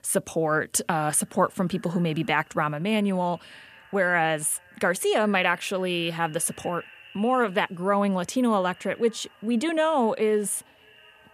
support, uh, support from people who maybe backed Rahm Emanuel, whereas Garcia might actually have the support more of that growing Latino electorate, which we do know is